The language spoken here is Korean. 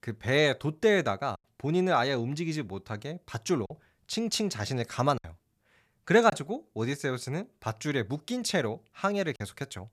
그배 돛대에다가 본인을 아예 움직이지 못하게 밧줄로 칭칭 자신을 감아놔요. 그래가지고 오디세우스는 밧줄에 묶인 채로 항해를 계속했죠.